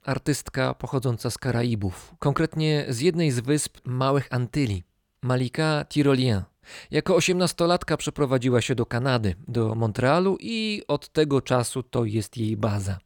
artystka pochodząca z Karaibów. Konkretnie z jednej z wysp Małych Antyli. Malika Tirolien. Jako 18 osiemnastolatka przeprowadziła się do Kanady, do Montrealu i od tego czasu to jest jej baza.